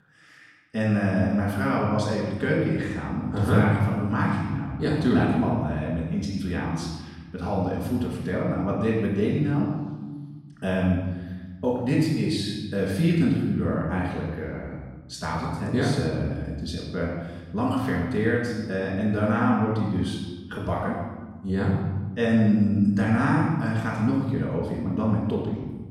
En uh, mijn vrouw was even de keuken ingegaan om te uh-huh. vragen van hoe maak je die nou? Ja, tuurlijk. Nou, die man uh, met, in zijn Italiaans met handen en voeten vertellen. Nou, wat, de, wat deed die nou? Um, ook dit is uh, 24 uur eigenlijk uh, staat het. Hè? Ja. Dus, uh, het is ook uh, lang gefermenteerd uh, en daarna wordt hij dus gebakken. Ja. En daarna uh, gaat hij nog een keer de oven in, maar dan met topping.